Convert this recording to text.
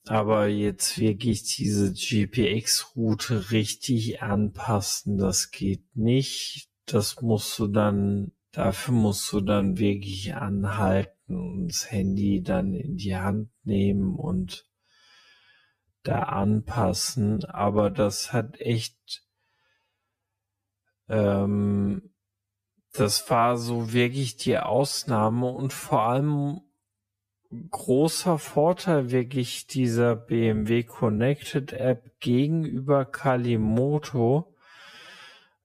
Aber jetzt wirklich diese GPX-Route richtig anpassen, das geht nicht. Das musst du dann, dafür musst du dann wirklich anhalten und das Handy dann in die Hand nehmen und da anpassen. Aber das hat echt. Das war so wirklich die Ausnahme und vor allem großer Vorteil, wirklich dieser BMW Connected App gegenüber Kalimoto.